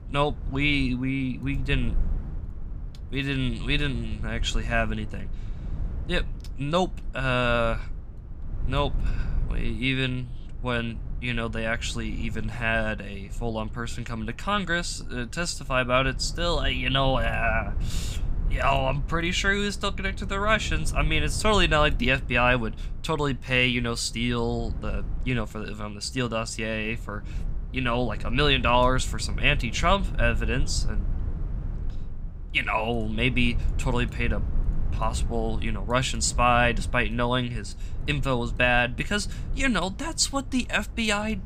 Nope. We we we didn't. We didn't. We didn't actually have anything. Yep. Nope. Uh. Nope. We even when you know they actually even had a full-on person come to Congress to uh, testify about it. Still, uh, you know, yeah. Uh, yeah. You know, I'm pretty sure he was still connected to the Russians. I mean, it's totally not like the FBI would totally pay. You know, steal the. You know, for the, from the Steele dossier for you know like a million dollars for some anti trump evidence and you know maybe totally paid a possible you know russian spy despite knowing his info was bad because you know that's what the fbi